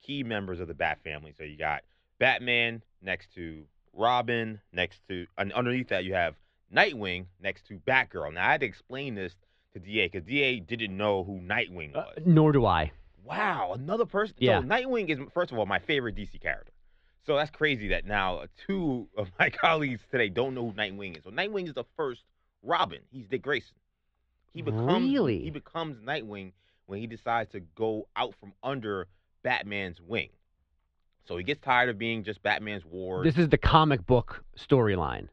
key members of the Bat family. So you got Batman next to Robin, next to and underneath that you have Nightwing next to Batgirl. Now I had to explain this to DA cuz DA didn't know who Nightwing was. Uh, nor do I. Wow, another person. Yeah. So Nightwing is first of all my favorite DC character. So that's crazy that now two of my colleagues today don't know who Nightwing is. So Nightwing is the first Robin. He's Dick Grayson. He becomes really? he becomes Nightwing when he decides to go out from under Batman's wing. So he gets tired of being just Batman's ward. This is the comic book storyline.